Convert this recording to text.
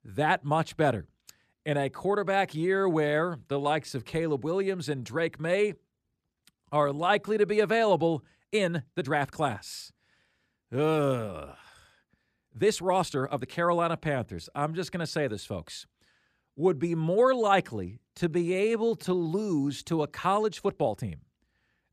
that much better in a quarterback year where the likes of Caleb Williams and Drake May are likely to be available in the draft class, Ugh. this roster of the Carolina Panthers, I'm just going to say this, folks, would be more likely to be able to lose to a college football team